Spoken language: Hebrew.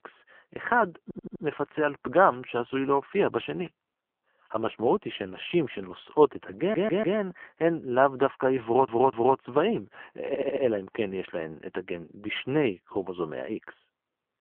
X, אחד מפצה על פגם שעשוי להופיע בשני. המשמעות היא שנשים שנושאות את הגן הן לאו דווקא עברות צבעים, אלא אם כן יש להן את הגן בשני כרומוזומי ה-X.